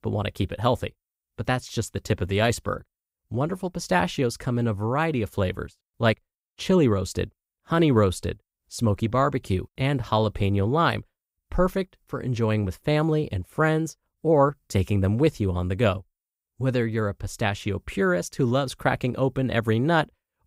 but want to keep it healthy. But that's just the tip of the iceberg. Wonderful pistachios come in a variety of flavors. Like chili roasted, honey roasted, smoky barbecue, and jalapeno lime, perfect for enjoying with family and friends or taking them with you on the go. Whether you're a pistachio purist who loves cracking open every nut